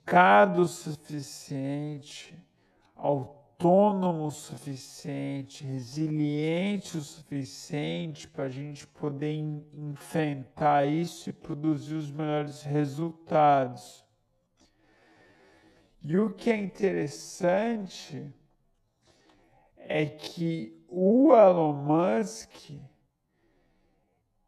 o suficiente, autônomo o suficiente, resiliente o suficiente para a gente poder enfrentar isso e produzir os melhores resultados. E o que é interessante é que o Elon Musk,